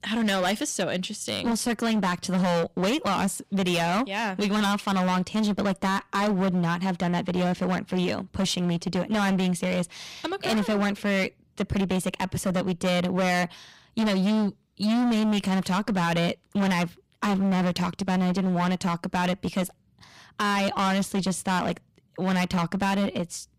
I don't know, life is so interesting. Well, circling back to the whole weight loss video. Yeah. We went off on a long tangent, but like that, I would not have done that video if it weren't for you pushing me to do it. No, I'm being serious. I'm okay. And if it weren't for the pretty basic episode that we did where, you know, you you made me kind of talk about it when I've I've never talked about it and I didn't want to talk about it because I honestly just thought like when I talk about it it's